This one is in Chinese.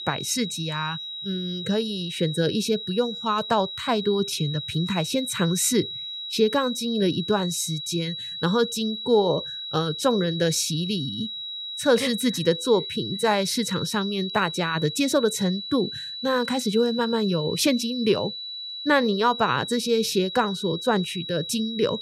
摆事吉啊，嗯，可以选择一些不用花到太多钱的平台先尝试斜杠经营了一段时间，然后经过呃众人的洗礼。测试自己的作品在市场上面大家的接受的程度，那开始就会慢慢有现金流。那你要把这些斜杠所赚取的金流